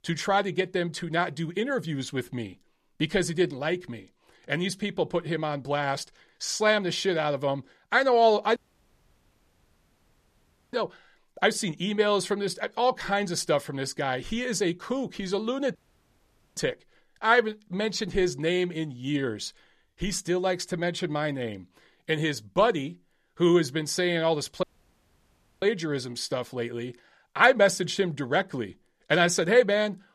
to try to get them to not do interviews with me because he didn't like me. And these people put him on blast, slammed the shit out of him. I know all, I know, I've seen emails from this, all kinds of stuff from this guy. He is a kook. He's a lunatic. I haven't mentioned his name in years. He still likes to mention my name. And his buddy, who has been saying all this plagiarism stuff lately, I messaged him directly and I said, hey, man